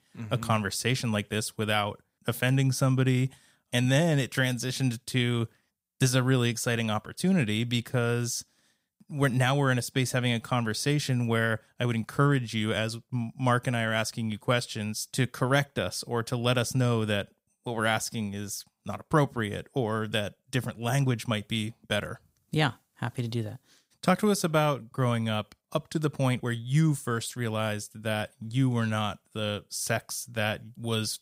a conversation like this without offending somebody and then it transitioned to this is a really exciting opportunity because we now we're in a space having a conversation where I would encourage you as Mark and I are asking you questions to correct us or to let us know that what we're asking is not appropriate or that different language might be better yeah happy to do that talk to us about growing up up to the point where you first realized that you were not the sex that was